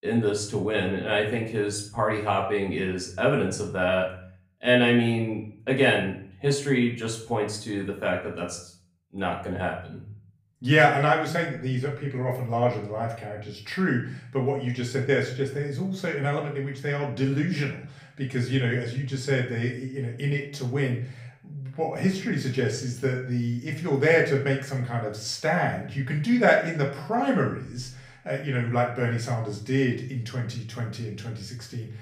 in this to win. And I think his party hopping is evidence of that. And I mean, again, history just points to the fact that that's not going to happen. Yeah, and I was saying that these are, people are often larger than life characters, true. But what you just said there suggests there is also an element in which they are delusional because, you know, as you just said, they, you know, in it to win. What history suggests is that the if you're there to make some kind of stand, you can do that in the primaries. Uh, you know, like Bernie Sanders did in twenty twenty and twenty